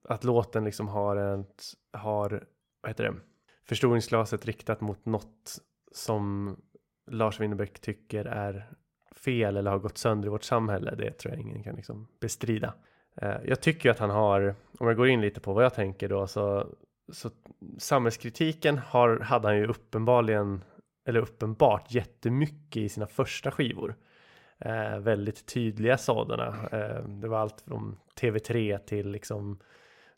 att låten liksom har ett, har, vad heter det? Förstoringsglaset riktat mot något som. Lars Winnerbäck tycker är. Fel eller har gått sönder i vårt samhälle. Det tror jag ingen kan liksom bestrida. Jag tycker ju att han har om jag går in lite på vad jag tänker då så, så samhällskritiken har hade han ju uppenbarligen eller uppenbart jättemycket i sina första skivor. Väldigt tydliga sådana. Det var allt från TV3 till liksom